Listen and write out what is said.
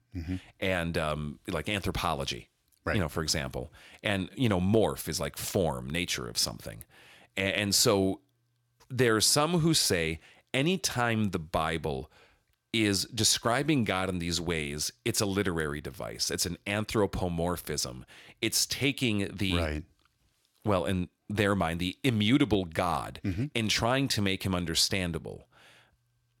and um, like anthropology. Right. You know, for example. And you know, morph is like form, nature of something. And so there are some who say anytime the Bible is describing God in these ways, it's a literary device. It's an anthropomorphism. It's taking the, right. well, in their mind, the immutable God mm-hmm. and trying to make him understandable.